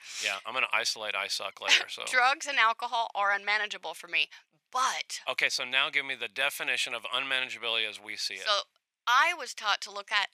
Yeah, I'm going to isolate I suck later, so. Drugs and alcohol are unmanageable for me, but Okay, so now give me the definition of unmanageability as we see so it. So, I was taught to look at